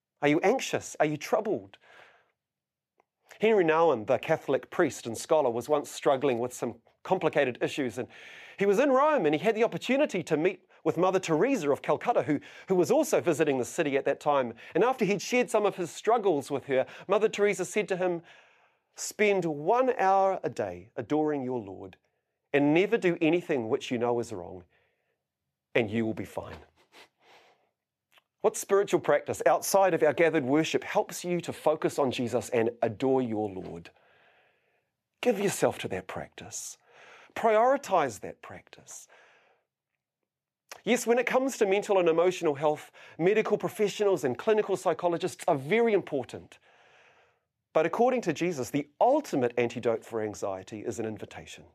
Are you anxious? Are you troubled? Henry Nouwen, the Catholic priest and scholar, was once struggling with some complicated issues. And he was in Rome and he had the opportunity to meet with Mother Teresa of Calcutta, who, who was also visiting the city at that time. And after he'd shared some of his struggles with her, Mother Teresa said to him, Spend one hour a day adoring your Lord, and never do anything which you know is wrong. And you will be fine. What spiritual practice outside of our gathered worship helps you to focus on Jesus and adore your Lord? Give yourself to that practice. Prioritize that practice. Yes, when it comes to mental and emotional health, medical professionals and clinical psychologists are very important. But according to Jesus, the ultimate antidote for anxiety is an invitation